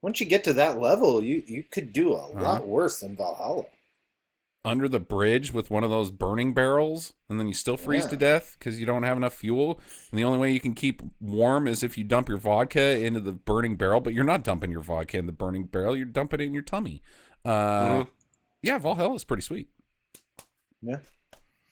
once you get to that level, you you could do a uh-huh. lot worse than Valhalla. Under the bridge with one of those burning barrels, and then you still freeze yeah. to death because you don't have enough fuel. And the only way you can keep warm is if you dump your vodka into the burning barrel. But you're not dumping your vodka in the burning barrel; you're dumping it in your tummy. Uh, mm-hmm. Yeah, Valhalla is pretty sweet. Yeah. Uh,